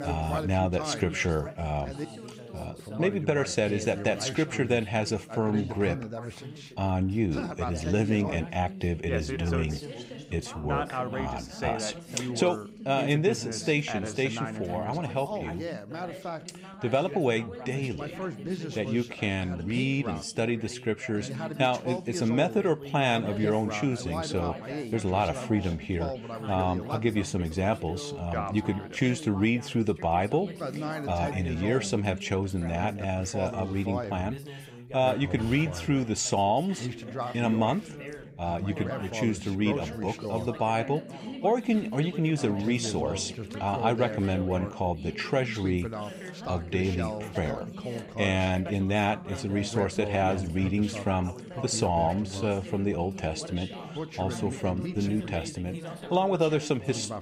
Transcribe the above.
Uh, now that scripture, um, uh, maybe better said, is that that scripture then has a firm grip on you. It is living and active. It is doing its work on us. So uh, in this station, station four, I want to help you develop a way daily. That you can read and study the scriptures. Now, it's a method or plan of your own choosing, so there's a lot of freedom here. Um, I'll give you some examples. Um, you could choose to read through the Bible uh, in a year, some have chosen that as a, a reading plan. Uh, you could read through the Psalms in a month. Uh, you could choose to read a book of the Bible, or you can, or you can use a resource. Uh, I recommend one called the Treasury of daily prayer and in that it's a resource that has readings from the psalms uh, from the old testament also from the new testament along with other some his,